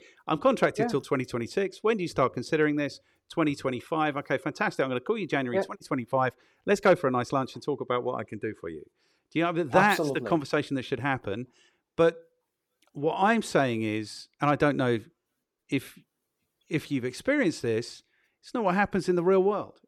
I'm contracted yeah. till 2026. When do you start considering this? 2025? Okay, fantastic. I'm going to call you January yeah. 2025. Let's go for a nice lunch and talk about what I can do for you. Do you know that I mean? that's Absolutely. the conversation that should happen? But what I'm saying is, and I don't know if if you've experienced this. It's not what happens in the real world.